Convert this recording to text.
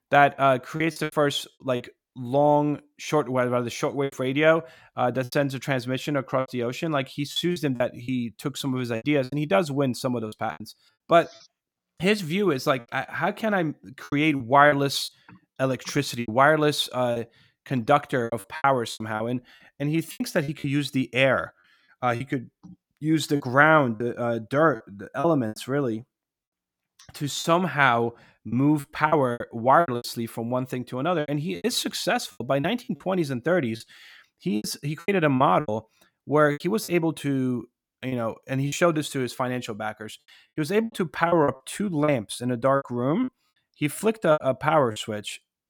that uh, creates the first like long short, well, the short wave the shortwave radio uh, that sends a transmission across the ocean. Like he sues them that he took some of his ideas and he does win some of those patents. But his view is like, how can I create wireless electricity, wireless uh, conductor of power somehow? And and he thinks that he could use the air, uh, he could use the ground, the uh, dirt, the elements really to somehow move power wirelessly from one thing to another and he is successful by 1920s and 30s he is he created a model where he was able to you know and he showed this to his financial backers he was able to power up two lamps in a dark room he flicked a, a power switch